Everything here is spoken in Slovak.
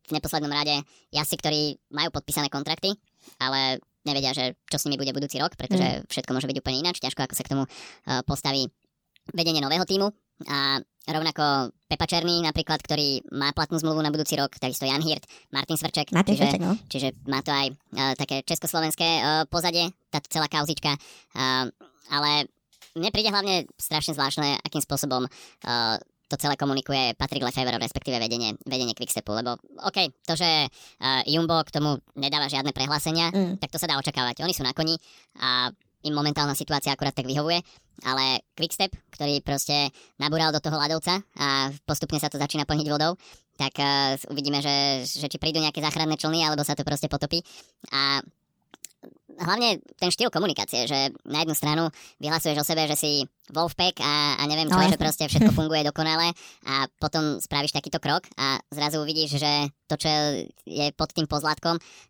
v neposlednom rade, si, ktorí majú podpísané kontrakty, ale nevedia, že čo s nimi bude budúci rok, pretože mm-hmm. všetko môže byť úplne ináč, ťažko ako sa k tomu postaví vedenie nového tímu. A rovnako. Pepa Černý, napríklad, ktorý má platnú zmluvu na budúci rok, takisto Jan Hirt, Martin Svrček, Martin čiže, Svrček no. čiže má to aj uh, také československé uh, pozadie, tá celá kauzička. Uh, ale mne príde hlavne strašne zvláštne, akým spôsobom uh, to celé komunikuje Patrick Lefever, respektíve vedenie, vedenie Quickstepu, lebo OK, to, že... Uh, Jumbo k tomu nedáva žiadne prehlásenia, mm. tak to sa dá očakávať. Oni sú na koni a im momentálna situácia akurát tak vyhovuje, ale Quickstep, ktorý proste nabúral do toho ľadovca a postupne sa to začína plniť vodou, tak uh, uvidíme, že, že či prídu nejaké záchranné člny alebo sa to proste potopí a... Hlavne ten štýl komunikácie, že na jednu stranu vyhlasuješ o sebe, že si wolfpack a a neviem čo, no, že proste všetko funguje dokonale a potom spravíš takýto krok a zrazu vidíš, že to čo je pod tým pozlátkom,